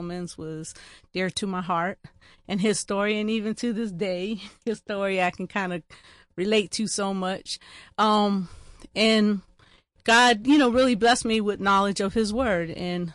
was Dear to My Heart and his story. And even to this day, his story I can kind of relate to so much um, and god you know really blessed me with knowledge of his word and